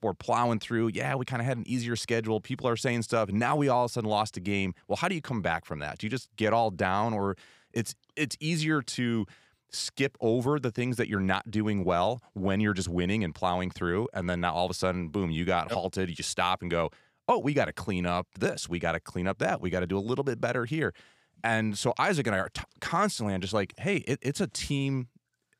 we're plowing through yeah we kind of had an easier schedule people are saying stuff now we all of a sudden lost a game well how do you come back from that do you just get all down or it's it's easier to skip over the things that you're not doing well when you're just winning and plowing through and then now all of a sudden boom you got yep. halted you just stop and go oh we got to clean up this we got to clean up that we got to do a little bit better here and so isaac and i are t- constantly I'm just like hey it, it's a team